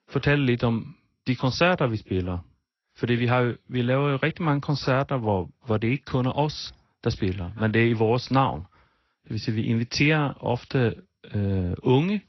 fortælle lidt om de koncerter, vi spiller. Fordi vi, har jo, vi laver jo rigtig mange koncerter, hvor, hvor, det ikke kun er os, der spiller, men det er i vores navn. Det vil sige, vi inviterer ofte øh, unge